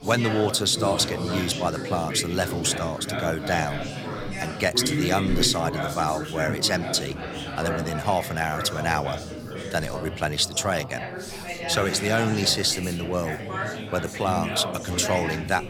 when the water starts getting used by the plants, the level starts to go down and gets to the underside of the valve where it's empty. And then within half an hour to an hour, then it'll replenish the tray again so it's the only system in the world where the plants are controlling that